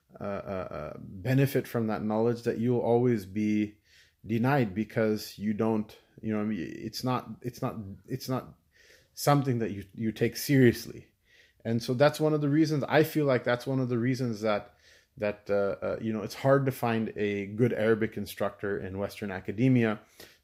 uh, benefit from that knowledge that you'll always be denied because you don't you know it's not it's not it's not something that you, you take seriously and so that's one of the reasons i feel like that's one of the reasons that that uh, uh, you know it's hard to find a good arabic instructor in western academia